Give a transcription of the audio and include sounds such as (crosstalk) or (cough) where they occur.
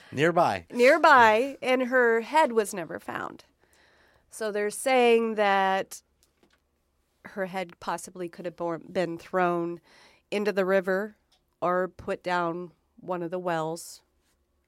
nearby. Nearby, (laughs) and her head was never found. So they're saying that her head possibly could have bor- been thrown into the river or put down one of the wells